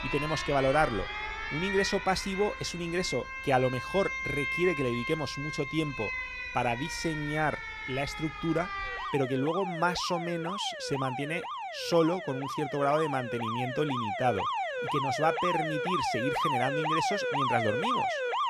y tenemos que valorarlo. Un ingreso pasivo es un ingreso que a lo mejor requiere que le dediquemos mucho tiempo para diseñar la estructura, pero que luego más o menos se mantiene solo con un cierto grado de mantenimiento limitado y que nos va a permitir seguir generando ingresos mientras dormimos.